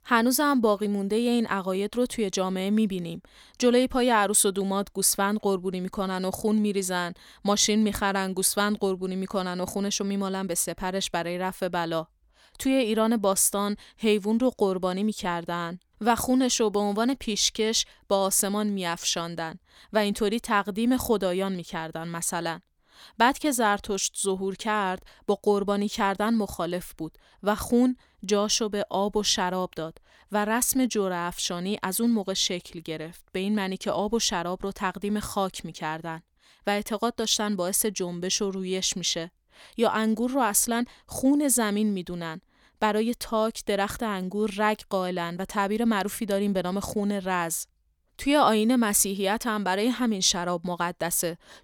هنوز هم باقی مونده این عقاید رو توی جامعه میبینیم. جلوی پای عروس و دوماد گوسفند قربونی میکنن و خون میریزن. ماشین میخرن گوسفند قربونی میکنن و خونش میمالن به سپرش برای رفع بلا. توی ایران باستان حیوان رو قربانی میکردن و خونش رو به عنوان پیشکش با آسمان میافشاندن و اینطوری تقدیم خدایان میکردن مثلا بعد که زرتشت ظهور کرد با قربانی کردن مخالف بود و خون رو به آب و شراب داد و رسم جور افشانی از اون موقع شکل گرفت به این معنی که آب و شراب رو تقدیم خاک میکردن و اعتقاد داشتن باعث جنبش و رویش میشه یا انگور رو اصلا خون زمین میدونن برای تاک درخت انگور رگ قائلان و تعبیر معروفی داریم به نام خون رز توی آین مسیحیت هم برای همین شراب مقدسه